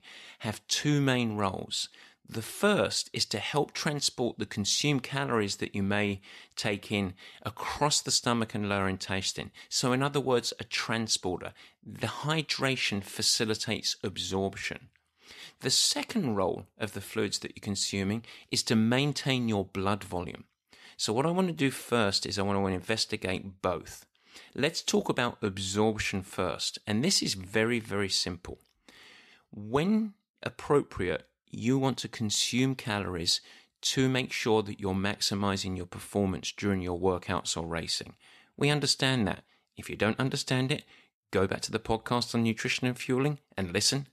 have two main roles. The first is to help transport the consumed calories that you may take in across the stomach and lower intestine. So in other words a transporter. The hydration facilitates absorption. The second role of the fluids that you're consuming is to maintain your blood volume. So what I want to do first is I want to investigate both. Let's talk about absorption first and this is very very simple. When appropriate you want to consume calories to make sure that you're maximizing your performance during your workouts or racing. We understand that. If you don't understand it, go back to the podcast on nutrition and fueling and listen,